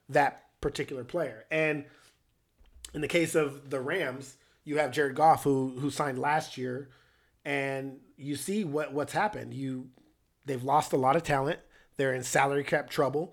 that particular player, and. In the case of the Rams, you have Jared Goff who who signed last year, and you see what, what's happened. You they've lost a lot of talent. They're in salary cap trouble.